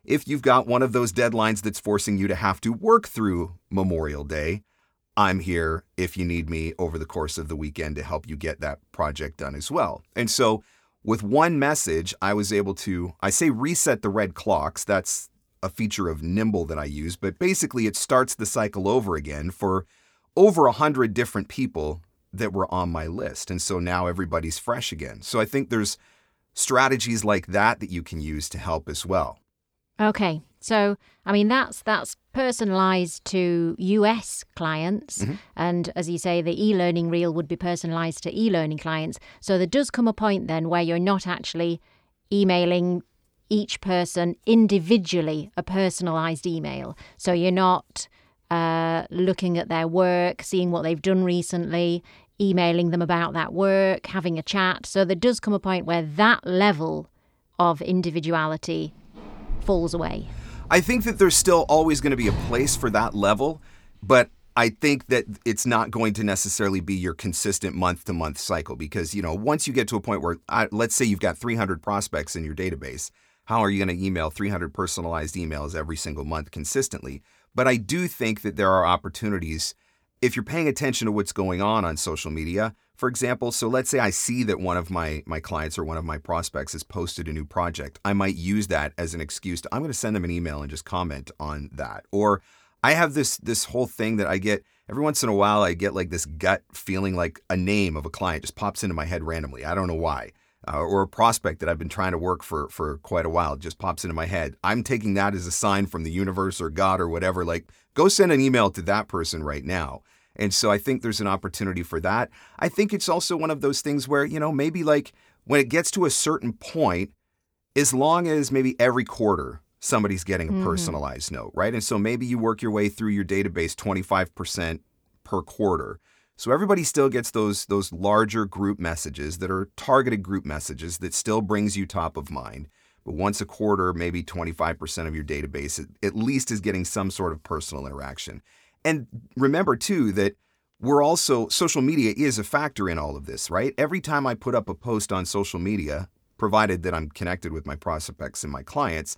if you've got one of those deadlines that's forcing you to have to work through Memorial Day, i'm here if you need me over the course of the weekend to help you get that project done as well and so with one message i was able to i say reset the red clocks that's a feature of nimble that i use but basically it starts the cycle over again for over a hundred different people that were on my list and so now everybody's fresh again so i think there's strategies like that that you can use to help as well okay so i mean that's that's Personalized to US clients. Mm-hmm. And as you say, the e learning reel would be personalized to e learning clients. So there does come a point then where you're not actually emailing each person individually a personalized email. So you're not uh, looking at their work, seeing what they've done recently, emailing them about that work, having a chat. So there does come a point where that level of individuality falls away. I think that there's still always going to be a place for that level, but I think that it's not going to necessarily be your consistent month to month cycle because, you know, once you get to a point where, I, let's say you've got 300 prospects in your database, how are you going to email 300 personalized emails every single month consistently? But I do think that there are opportunities if you're paying attention to what's going on on social media for example so let's say i see that one of my my clients or one of my prospects has posted a new project i might use that as an excuse to i'm going to send them an email and just comment on that or i have this this whole thing that i get every once in a while i get like this gut feeling like a name of a client just pops into my head randomly i don't know why uh, or a prospect that i've been trying to work for for quite a while just pops into my head i'm taking that as a sign from the universe or god or whatever like go send an email to that person right now and so, I think there's an opportunity for that. I think it's also one of those things where, you know, maybe like when it gets to a certain point, as long as maybe every quarter somebody's getting a mm-hmm. personalized note, right? And so, maybe you work your way through your database 25% per quarter. So, everybody still gets those, those larger group messages that are targeted group messages that still brings you top of mind. But once a quarter, maybe 25% of your database at least is getting some sort of personal interaction. And remember too that we're also social media is a factor in all of this, right? Every time I put up a post on social media, provided that I'm connected with my prospects and my clients,